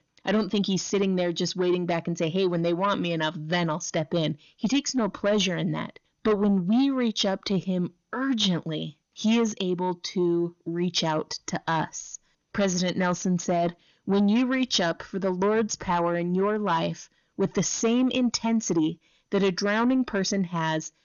I don't think He's sitting there just waiting back and say, hey, when they want me enough, then I'll step in. He takes no pleasure in that. But when we reach up to Him, Urgently, he is able to reach out to us. President Nelson said When you reach up for the Lord's power in your life with the same intensity that a drowning person has